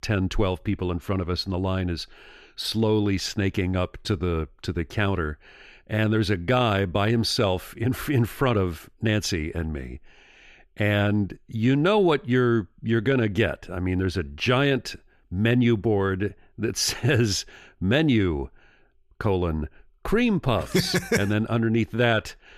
10, 12 people in front of us, and the line is slowly snaking up to the, to the counter. And there's a guy by himself in, in front of Nancy and me. And you know what you're, you're going to get. I mean, there's a giant... Menu board that says menu colon cream puffs, and then underneath that,